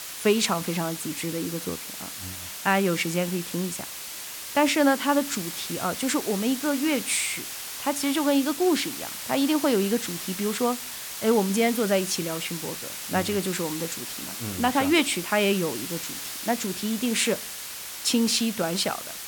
非常非常极致的一个作品啊、嗯，大家有时间可以听一下。但是呢，它的主题啊，就是我们一个乐曲，它其实就跟一个故事一样，它一定会有一个主题。比如说，哎，我们今天坐在一起聊勋伯格，那这个就是我们的主题嘛。嗯、那它乐曲它也有一个主题，嗯、那主题一定是清晰、短小的